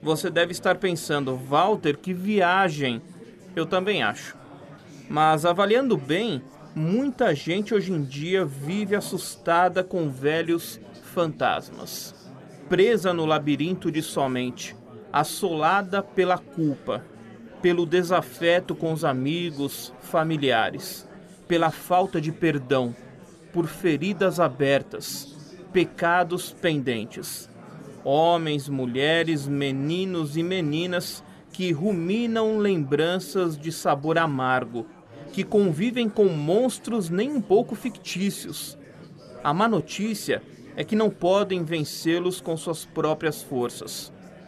Você deve estar pensando, Walter, que viagem. Eu também acho. Mas avaliando bem, muita gente hoje em dia vive assustada com velhos fantasmas. Presa no labirinto de somente, assolada pela culpa, pelo desafeto com os amigos, familiares, pela falta de perdão, por feridas abertas, pecados pendentes. Homens, mulheres, meninos e meninas que ruminam lembranças de sabor amargo, que convivem com monstros nem um pouco fictícios, a má notícia é que não podem vencê-los com suas próprias forças.